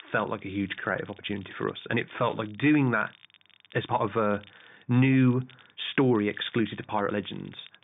felt like a huge creative opportunity for us, and it felt like doing that as part of a new. Story exclusive to Pirate Legends